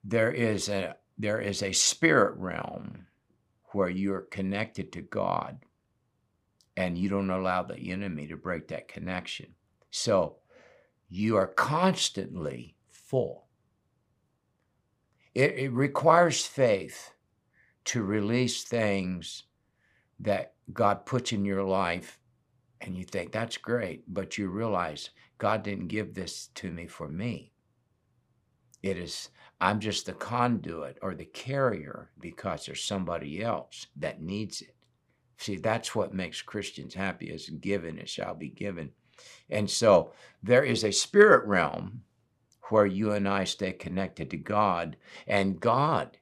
There is a, there is a spirit realm where you are connected to God and you don't allow the enemy to break that connection. So you are constantly full. It, it requires faith to release things that God puts in your life. And you think that's great, but you realize God didn't give this to me for me. It is, I'm just the conduit or the carrier because there's somebody else that needs it. See, that's what makes Christians happy is given, it shall be given. And so there is a spirit realm where you and I stay connected to God, and God